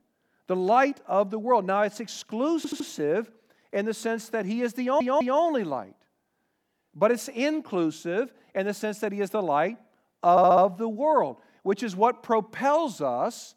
the light of the world. Now, it's exclusive in the sense that he is the only light, but it's inclusive in the sense that he is the light of the world, which is what propels us.